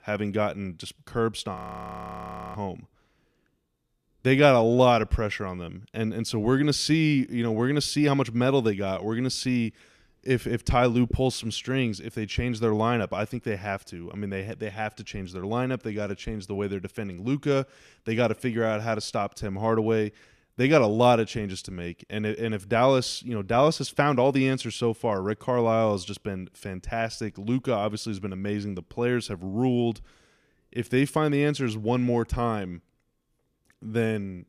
having gotten just curb stomped home. They got a lot of pressure on them. And and so we're going to see, you know, we're going to see how much metal they got. We're going to see if, if Ty Lue pulls some strings, if they change their lineup, I think they have to. I mean, they ha- they have to change their lineup. They got to change the way they're defending Luca. They got to figure out how to stop Tim Hardaway. They got a lot of changes to make. And and if Dallas, you know, Dallas has found all the answers so far. Rick Carlisle has just been fantastic. Luca obviously has been amazing. The players have ruled. If they find the answers one more time, then